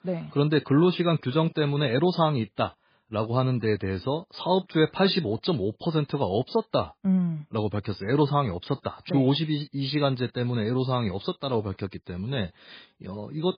네. 그런데 근로시간 규정 때문에 애로 사항이 있다. 라고 하는 데에 대해서 사업주의8 5 5가 없었다라고 음. 밝혔어요 애로사항이 없었다 주 네. (52시간제) 때문에 애로사항이 없었다라고 밝혔기 때문에 어, 이것